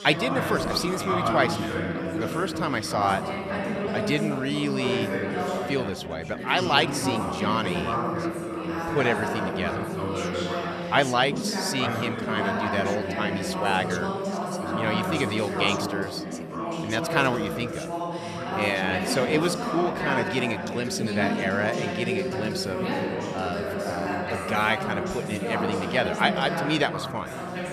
I didn't at first, I've seen this movie twice now. The first time I saw it, I didn't really feel this way, but I liked seeing Johnny. Put everything together. I liked seeing him kind of do that old timey swagger. You know, you think of the old gangsters, and that's kind of what you think of. And so it was cool, kind of getting a glimpse into that era and getting a glimpse of of uh, a guy kind of putting it, everything together. I, I to me that was fun.